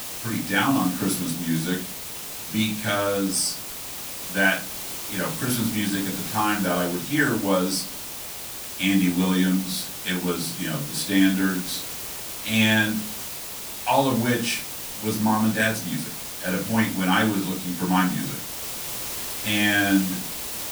pretty down on christmas music because that you know christmas music at the time that i would hear was andy williams it was you know the standards and all of which was mom and dad's music at a point when i was looking for my music and